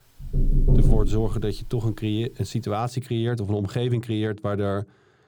ervoor te zorgen dat je toch een, crea- een situatie creëert of een omgeving creëert waar er